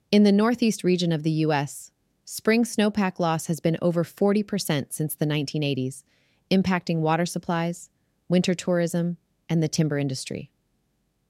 In the Northeast region of the US, spring snowpack loss has been over 40% since the 1980s, impacting water supplies, winter tourism, and the timber industry.